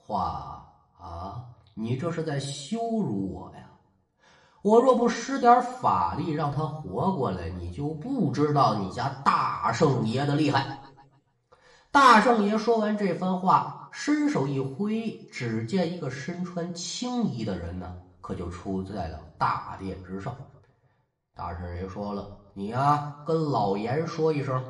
话啊！你这是在羞辱我呀！我若不施点法力让他活过来，你就不知道你家大圣爷的厉害。大圣爷说完这番话，伸手一挥，只见一个身穿青衣的人呢，可就出在了大殿之上。大圣爷说了：“你呀、啊，跟老阎说一声